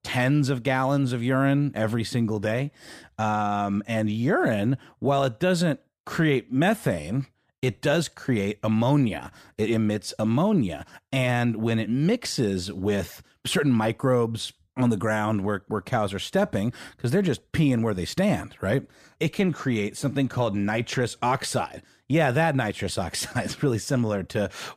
tens of gallons of urine every single day. Um, and urine, while it doesn't create methane. It does create ammonia. It emits ammonia. And when it mixes with certain microbes on the ground where, where cows are stepping, because they're just peeing where they stand, right? It can create something called nitrous oxide. Yeah, that nitrous oxide is really similar to